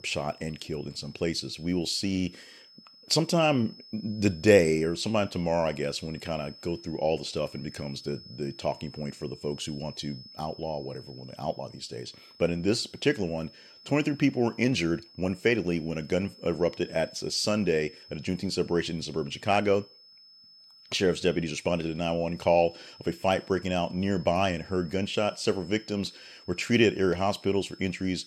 shot and killed in some places. We will see. Sometime today, or sometime tomorrow, I guess, when you kind of go through all the stuff and it becomes the the talking point for the folks who want to outlaw whatever we want to outlaw these days. But in this particular one, 23 people were injured, one fatally, when a gun erupted at a Sunday at a Juneteenth celebration in suburban Chicago. Sheriff's deputies responded to a 911 call of a fight breaking out nearby and heard gunshots. Several victims were treated at area hospitals for injuries